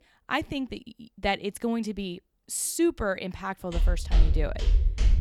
I think that that it's going to be super impactful the first time you do it.